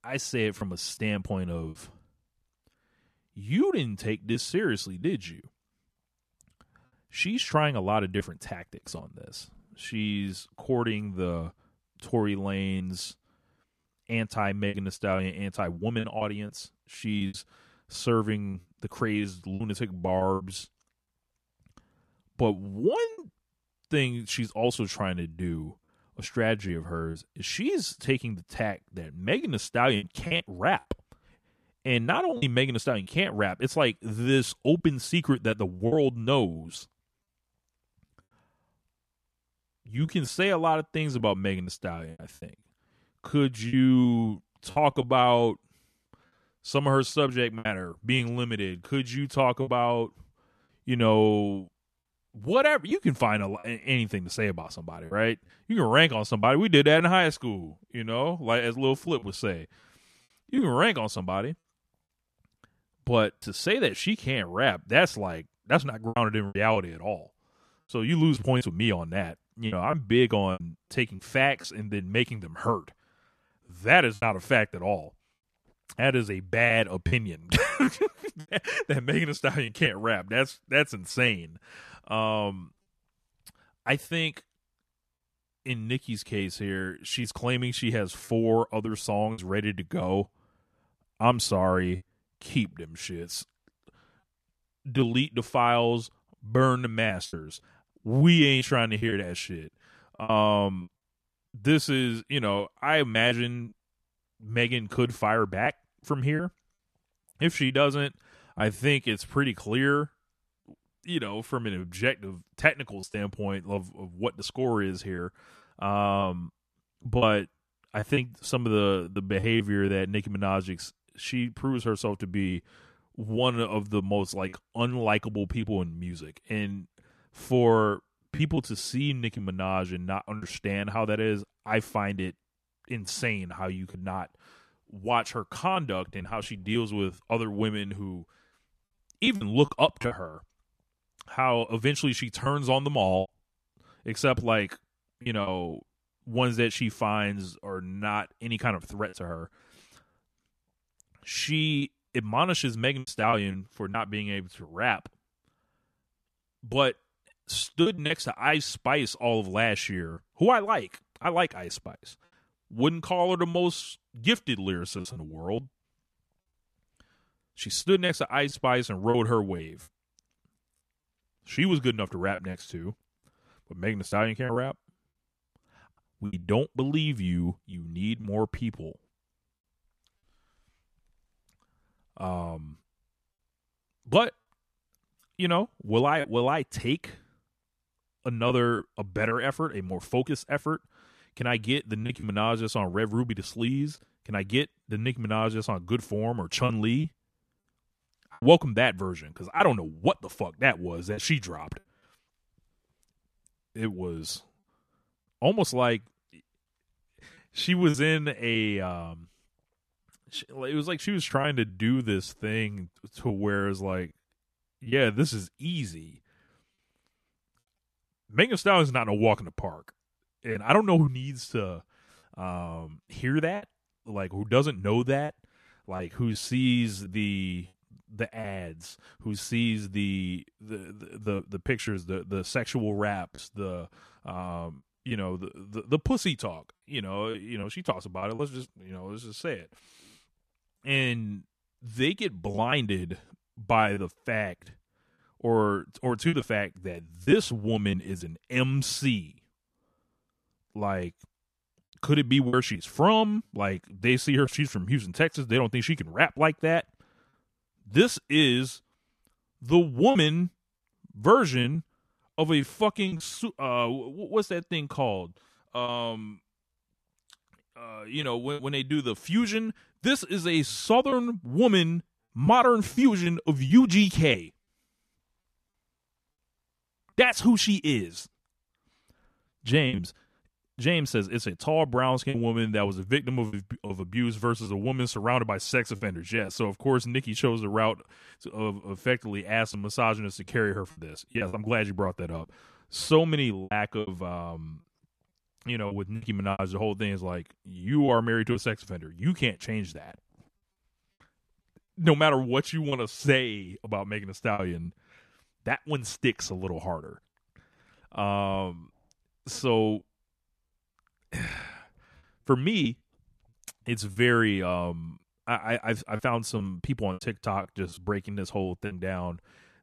I say it from a standpoint of you didn't take this seriously, did you? She's trying a lot of different tactics on this. She's courting the Tory lanes, anti-Megan Thee Stallion, anti-woman audience. She's serving the crazed lunatic barbs. But one thing she's also trying to do, a strategy of hers, is she's taking the tack that Megan Thee Stallion can't rap. And not only Megan Thee Stallion can't rap; it's like this open secret that the world knows. You can say a lot of things about Megan Thee Stallion. I think could you talk about some of her subject matter being limited? Could you talk about you know whatever? You can find a, anything to say about somebody, right? You can rank on somebody. We did that in high school, you know. Like as Lil Flip would say, you can rank on somebody. But to say that she can't rap, that's like that's not grounded in reality at all. So you lose points with me on that. You know, I'm big on taking facts and then making them hurt. That is not a fact at all. That is a bad opinion. that, that Megan Thee Stallion can't rap. That's that's insane. Um I think in Nikki's case here, she's claiming she has four other songs ready to go. I'm sorry keep them shits delete the files burn the masters we ain't trying to hear that shit um this is you know i imagine megan could fire back from here if she doesn't i think it's pretty clear you know from an objective technical standpoint of, of what the score is here um but i think some of the the behavior that nicky monajax she proves herself to be one of the most like unlikable people in music, and for people to see Nicki Minaj and not understand how that is, I find it insane how you could not watch her conduct and how she deals with other women who even look up to her, how eventually she turns on them all, except like you know ones that she finds are not any kind of threat to her. She admonishes Megan Thee Stallion for not being able to rap, but stood next to Ice Spice all of last year, who I like. I like Ice Spice. Wouldn't call her the most gifted lyricist in the world. She stood next to Ice Spice and rode her wave. She was good enough to rap next to, but Megan Thee Stallion can't rap. We don't believe you. You need more people. Um, but, you know, will I, will I take another, a better effort, a more focused effort? Can I get the Nicki Minajas on Red Ruby to Sleeze? Can I get the Nicki Minajas on Good Form or Chun Lee? I welcome that version because I don't know what the fuck that was that she dropped. It was almost like she was in a, um, it was like she was trying to do this thing to where it's like, yeah, this is easy. Megan Styles is not a walk in the park, and I don't know who needs to um, hear that. Like who doesn't know that? Like who sees the the ads? Who sees the the, the, the, the pictures? The the sexual raps? The um you know the, the the pussy talk? You know you know she talks about it. Let's just you know let's just say it and they get blinded by the fact or or to the fact that this woman is an MC like could it be where she's from like they see her she's from Houston, Texas they don't think she can rap like that this is the woman version of a fucking uh what's that thing called um uh you know when when they do the fusion this is a Southern woman, modern fusion of UGK. That's who she is. James. James says, it's a tall, brown-skinned woman that was a victim of, of abuse versus a woman surrounded by sex offenders. Yes, so of course Nikki chose the route of effectively asking misogynists to carry her for this. Yes, I'm glad you brought that up. So many lack of... Um you know, with Nicki Minaj, the whole thing is like you are married to a sex offender. You can't change that. No matter what you want to say about making a stallion, that one sticks a little harder. Um, so for me, it's very. Um, I I I found some people on TikTok just breaking this whole thing down